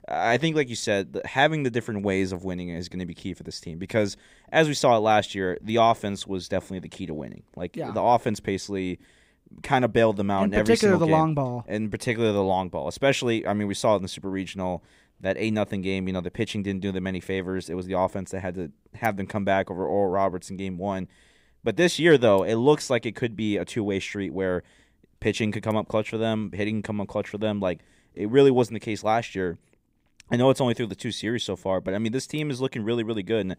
I think like you said, having the different ways of winning is gonna be key for this team because as we saw it last year, the offense was definitely the key to winning. Like yeah. the offense basically kind of bailed them out. In in particularly the game, long ball. In particular the long ball. Especially I mean, we saw it in the super regional that eight nothing game, you know, the pitching didn't do them any favors. It was the offense that had to have them come back over Oral Roberts in game one. But this year though, it looks like it could be a two way street where pitching could come up clutch for them, hitting could come up clutch for them. Like it really wasn't the case last year. I know it's only through the two series so far, but, I mean, this team is looking really, really good.